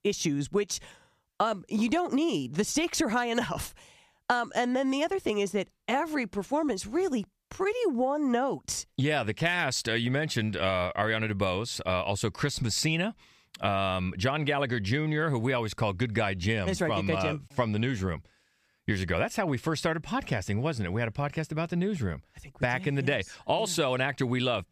issues which um you don't need the stakes are high enough um, and then the other thing is that every performance really pretty one note yeah the cast uh, you mentioned uh, ariana debose uh, also chris messina um, john gallagher jr who we always call good guy jim, right, from, good guy jim. Uh, from the newsroom years ago that's how we first started podcasting wasn't it we had a podcast about the newsroom I think we're back dead, in the yes. day also yeah. an actor we love